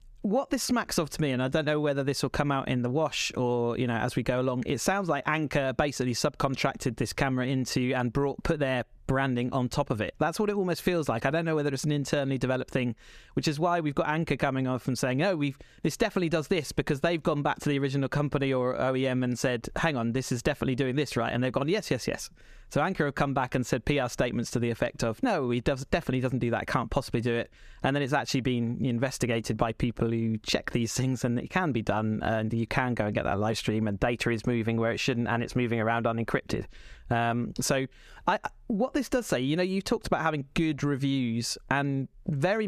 what this smacks of to me and i don't know whether this will come out in the wash or you know as we go along it sounds like anchor basically subcontracted this camera into and brought put their branding on top of it that's what it almost feels like i don't know whether it's an internally developed thing which is why we've got Anchor coming off and saying, Oh, we've this definitely does this because they've gone back to the original company or OEM and said, Hang on, this is definitely doing this, right? And they've gone, Yes, yes, yes. So Anchor have come back and said PR statements to the effect of, No, it does definitely doesn't do that, it can't possibly do it and then it's actually been investigated by people who check these things and it can be done and you can go and get that live stream and data is moving where it shouldn't and it's moving around unencrypted. Um, so I what this does say, you know, you've talked about having good reviews and very